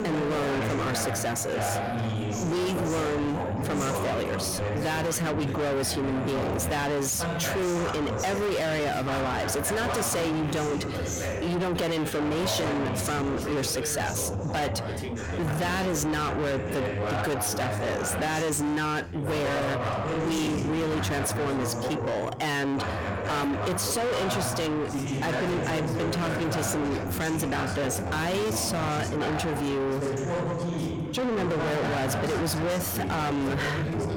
and learn from our successes. We learn from our failures. That is how we grow as human beings. That is true in every area of our lives. It's not to say you don't you don't get information from your success, but that is not where the the good stuff is. That is not where we really transform as people, and um, it's so interesting. I've been I've been talking to some friends about this. I saw an interview, trying to remember where it was, but it was with um,